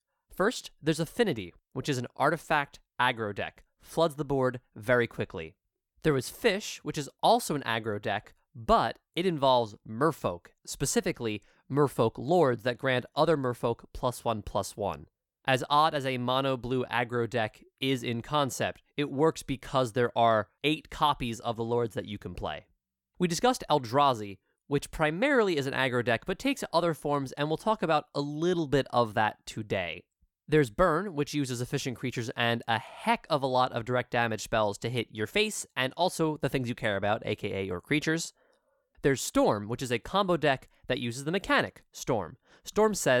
First, there's Affinity, which is an artifact aggro deck, floods the board very quickly. There was Fish, which is also an aggro deck, but it involves Merfolk, specifically. Murfolk Lords that grant other Murfolk +1/+1. Plus one, plus one. As odd as a mono-blue aggro deck is in concept, it works because there are eight copies of the Lords that you can play. We discussed Eldrazi, which primarily is an aggro deck but takes other forms, and we'll talk about a little bit of that today. There's Burn, which uses efficient creatures and a heck of a lot of direct damage spells to hit your face and also the things you care about, aka your creatures. There's Storm, which is a combo deck that uses the mechanic Storm. Storm